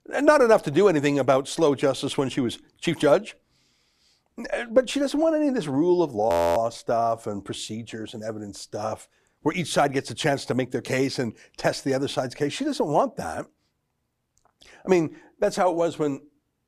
And not enough to do anything about slow justice when she was chief judge. But she doesn't want any of this rule of law stuff and procedures and evidence stuff. Where each side gets a chance to make their case and test the other side's case. She doesn't want that. I mean, that's how it was when